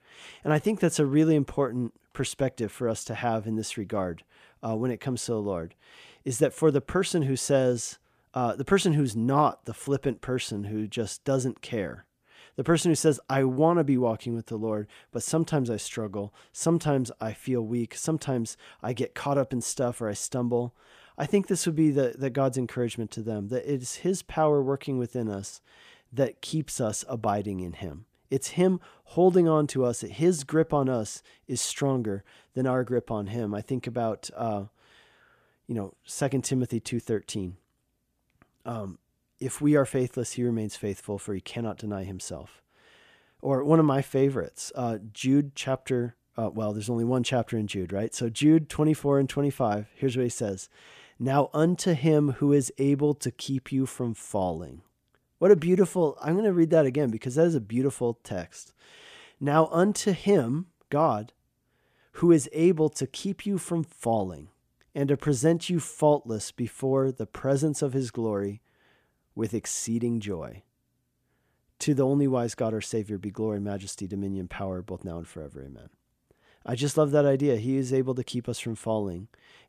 And I think that's a really important perspective for us to have in this regard uh, when it comes to the Lord. Is that for the person who says, uh, the person who's not the flippant person who just doesn't care? The person who says, I want to be walking with the Lord, but sometimes I struggle. Sometimes I feel weak. Sometimes I get caught up in stuff or I stumble. I think this would be the, the God's encouragement to them that it's his power working within us that keeps us abiding in him. It's him holding on to us. His grip on us is stronger than our grip on him. I think about, uh, you know, second Timothy two 13, um, if we are faithless, he remains faithful, for he cannot deny himself. Or one of my favorites, uh, Jude chapter, uh, well, there's only one chapter in Jude, right? So Jude 24 and 25, here's what he says Now unto him who is able to keep you from falling. What a beautiful, I'm going to read that again because that is a beautiful text. Now unto him, God, who is able to keep you from falling and to present you faultless before the presence of his glory with exceeding joy to the only wise god our savior be glory majesty dominion power both now and forever amen i just love that idea he is able to keep us from falling